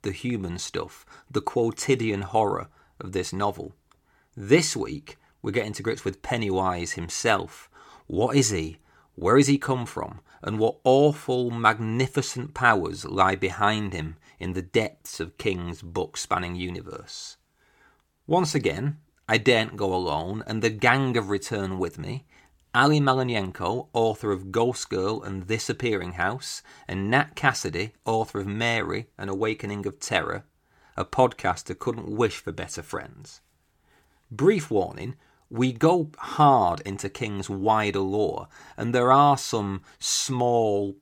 the human stuff, the quotidian horror of this novel. This week, we're getting to grips with Pennywise himself. What is he? Where has he come from? And what awful, magnificent powers lie behind him in the depths of King's book spanning universe? Once again, I Daren't Go Alone, and the gang have returned with me. Ali Malinienko, author of Ghost Girl and This Appearing House, and Nat Cassidy, author of Mary and Awakening of Terror, a podcaster couldn't wish for better friends. Brief warning we go hard into King's wider lore, and there are some small,